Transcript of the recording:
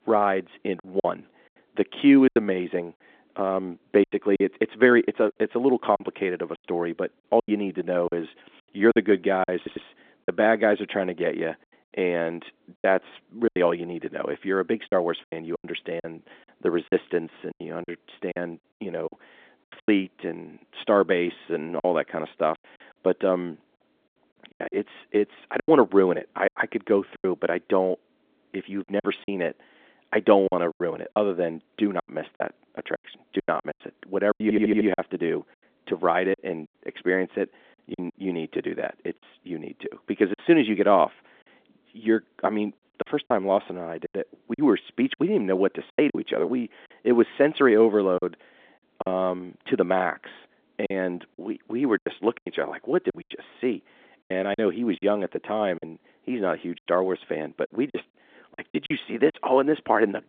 rides in one. The queue is amazing. Um, basically it's it's very it's a it's a little complicated of a story but all you need to know is you're the good guys the bad guys are trying to get you and that's really all you need to know if you're a big star wars fan you understand the resistance and you understand you know the fleet and starbase and all that kind of stuff but um yeah it's it's i don't want to ruin it i i could go through but i don't if you've never seen it i don't want to ruin it other than do not miss that attraction. Do not miss it. Whatever you have to do to ride it and experience it, you you need to do that. It's you need to because as soon as you get off, you're I mean, the first time Lawson and I did it, we were speech, we didn't even know what to say to each other. We it was sensory overload um to the max and we we were just looking at each other like what did we just see? And I know he was young at the time and he's not a huge Star Wars fan, but we just like, did you see this? Oh, in this part, and the